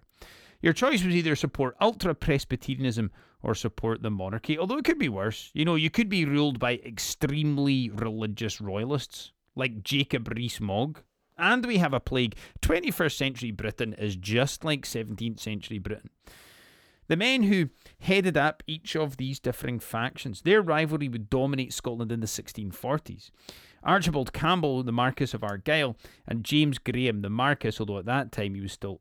your choice was either support ultra-presbyterianism or support the monarchy although it could be worse you know you could be ruled by extremely religious royalists like jacob rees-mogg and we have a plague 21st century britain is just like 17th century britain. The men who headed up each of these differing factions, their rivalry would dominate Scotland in the 1640s. Archibald Campbell, the Marquis of Argyll, and James Graham, the Marquis although at that time he was still